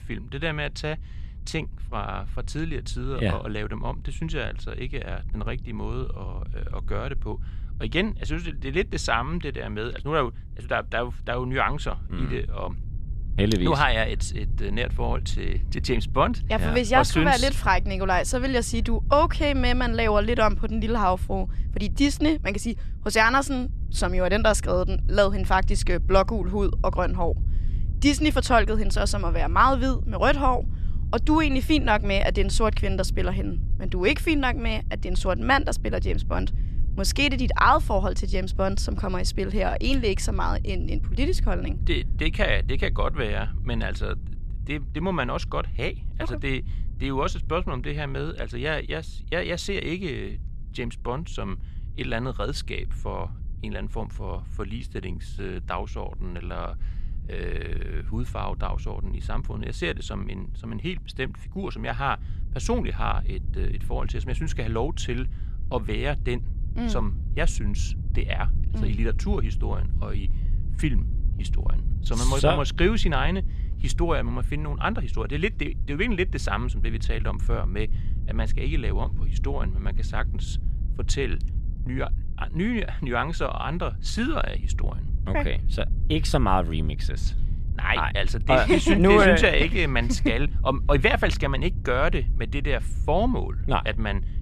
film. Det der med at tage ting fra, fra tidligere tider ja. og lave dem om, det synes jeg altså ikke er den rigtige måde at, øh, at gøre det på. Og igen, jeg synes, det er lidt det samme, det der med, altså nu er der jo nuancer i det, og Heldigvis. nu har jeg et, et nært forhold til, til James Bond. Ja, for ja, hvis jeg skulle synes... være lidt fræk, Nikolaj, så vil jeg sige, du er okay med, at man laver lidt om på den lille havfru, fordi Disney, man kan sige, hos Andersen, som jo er den, der har skrevet den, lavede hende faktisk blå hud og grøn hår. Disney fortolkede hende så som at være meget hvid med rødt hår, og du er egentlig fint nok med, at det er en sort kvinde, der spiller hende. Men du er ikke fint nok med, at det er en sort mand, der spiller James Bond. Måske det er det dit eget forhold til James Bond, som kommer i spil her, og egentlig ikke så meget en, en politisk holdning. Det, det kan det kan godt være, men altså det, det må man også godt have. Okay. Altså, det, det er jo også et spørgsmål om det her med... Altså jeg, jeg jeg ser ikke James Bond som et eller andet redskab for en eller anden form for, for ligestillingsdagsorden, eller... Øh, Hudfarve, dagsorden i samfundet. Jeg ser det som en, som en helt bestemt figur, som jeg har personligt har et øh, et forhold til, som jeg synes skal have lov til at være den, mm. som jeg synes det er, altså mm. i litteraturhistorien og i filmhistorien. Så man må, Så. Man må skrive sin egne historie, man må finde nogle andre historier. Det er lidt det, det er jo egentlig lidt det samme, som det vi talte om før, med at man skal ikke lave om på historien, men man kan sagtens fortælle. Nye, nye nuancer og andre sider af historien. Okay, så ikke så meget remixes. Nej, Ej, altså det, det, det synes, nu, det synes jeg, jeg ikke man skal. Og, og i hvert fald skal man ikke gøre det med det der formål Nej. at man